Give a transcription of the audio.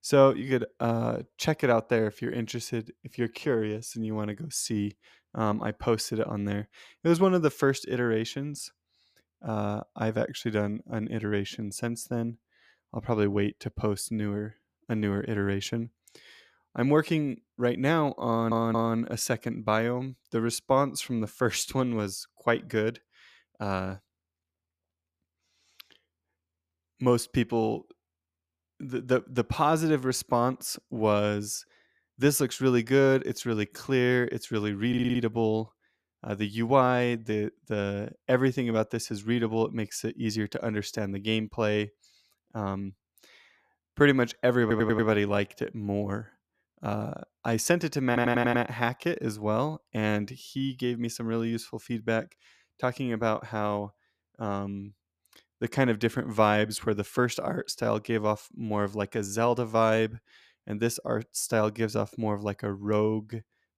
So you could uh, check it out there if you're interested, if you're curious and you want to go see. Um, I posted it on there. It was one of the first iterations. Uh, I've actually done an iteration since then. I'll probably wait to post newer a newer iteration. I'm working right now on a second biome. The response from the first one was quite good. Uh, most people the, the, the positive response was, "This looks really good, it's really clear, it's really readable. Uh, the UI, the, the everything about this is readable. It makes it easier to understand the gameplay. Um, pretty much everybody liked it more. Uh, i sent it to matt hackett as well and he gave me some really useful feedback talking about how um, the kind of different vibes where the first art style gave off more of like a zelda vibe and this art style gives off more of like a rogue